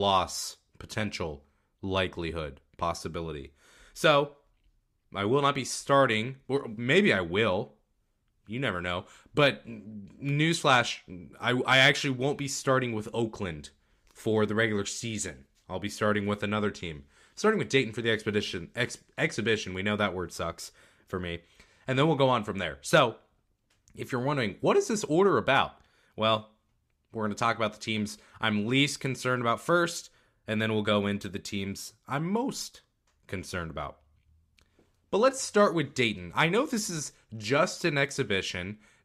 potential likelihood possibility so i will not be starting or maybe i will you never know but newsflash i i actually won't be starting with Oakland for the regular season i'll be starting with another team. Starting with Dayton for the expedition ex- exhibition. We know that word sucks for me, and then we'll go on from there. So, if you're wondering what is this order about? Well, we're going to talk about the teams I'm least concerned about first, and then we'll go into the teams I'm most concerned about. But let's start with Dayton. I know this is just an exhibition,